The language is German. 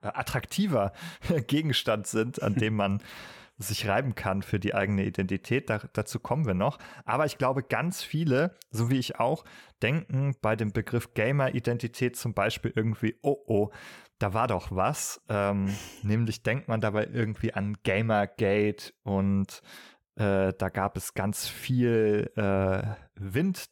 attraktiver Gegenstand sind, an dem man sich reiben kann für die eigene Identität. Da, dazu kommen wir noch. Aber ich glaube, ganz viele, so wie ich auch, denken bei dem Begriff Gamer-Identität zum Beispiel irgendwie, oh oh, da war doch was. Ähm, nämlich denkt man dabei irgendwie an Gamergate und äh, da gab es ganz viel äh, Wind